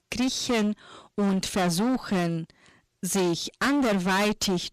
und versuchen, sich anderweitig